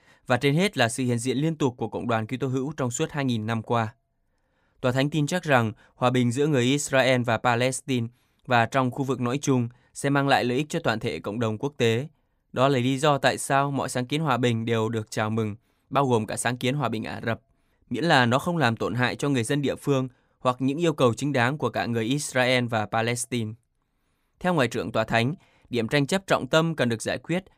và trên hết là sự hiện diện liên tục của cộng đoàn Kitô hữu trong suốt 2000 năm qua. Tòa thánh tin chắc rằng hòa bình giữa người Israel và Palestine và trong khu vực nói chung sẽ mang lại lợi ích cho toàn thể cộng đồng quốc tế. Đó là lý do tại sao mọi sáng kiến hòa bình đều được chào mừng, bao gồm cả sáng kiến hòa bình Ả Rập, miễn là nó không làm tổn hại cho người dân địa phương hoặc những yêu cầu chính đáng của cả người Israel và Palestine. Theo Ngoại trưởng Tòa Thánh, điểm tranh chấp trọng tâm cần được giải quyết